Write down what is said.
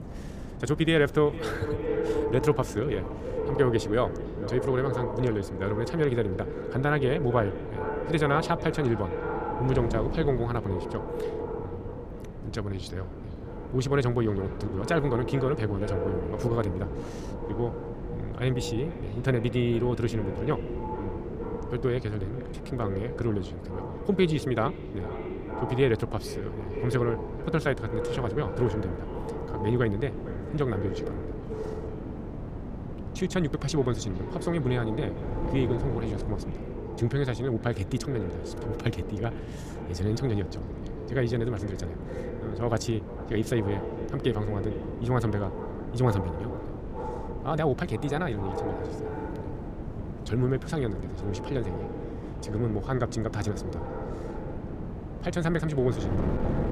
자 조피디의 프 레트로팝스 예 함께 오 계시고요 음, 저희 프로그램 항상 문이 열려 있습니다 여러분의 참여를 기다립니다 간단하게 모바일 예. 휴대전화 샵 #8001번 음물정자하고 800 하나 보내주십시오 음, 문자 보내주세요 50원의 정보이용료 들고요 짧은 거는 긴 거는 100원의 정보이용료가 부과가 됩니다 그리고 음, IMBC 네, 인터넷 미디로 들으시는 분들은요 음, 별도에 개설된 그 채팅방에 글을 올려 주셔도 되고요 홈페이지 있습니다 네, 조비디의 레트로팝스 네, 검색어를 포털사이트 같은데 트셔가지고요 들어오시면 됩니다 각 메뉴가 있는데 흔적은 남겨주시기 바랍니다. 7685번 쓰시는 분. 팝송의 문혜안인데 귀에 익은 선곡을 해주셔서 고맙습니다. 증평의 사시는 58개띠 청년입니다. 그랬습니다. 58개띠가 예전에는 청년이었죠. 제가 이전에도 말씀드렸잖아요. 저와 같이 제가 입사 이후에 함께 방송하던 이종환 선배가 이종환 선배님이요. 아, 내가 58개띠잖아 이런 얘기를 참 많이 하셨어요. 네 예. 젊음의 표상이었는데 사실 58년생이 지금은 뭐 한갑진갑 다 지났습니다 8,335원 쓰시는 분 예.